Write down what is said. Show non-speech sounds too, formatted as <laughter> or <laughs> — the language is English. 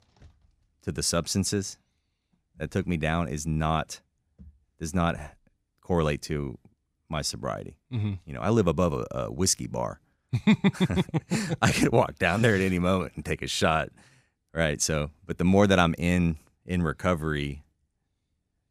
to the substances that took me down is not does not correlate to my sobriety mm-hmm. you know i live above a, a whiskey bar <laughs> <laughs> i could walk down there at any moment and take a shot right so but the more that i'm in in recovery